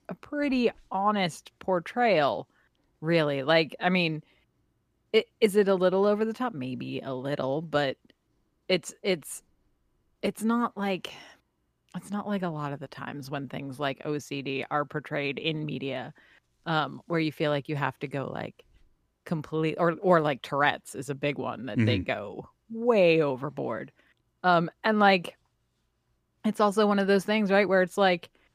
a pretty honest portrayal. Really, like I mean, it, is it a little over the top? Maybe a little, but it's, it's, it's not like, it's not like a lot of the times when things like OCD are portrayed in media, um, where you feel like you have to go like complete or, or like Tourette's is a big one that mm-hmm. they go way overboard. Um, and like, it's also one of those things, right? Where it's like,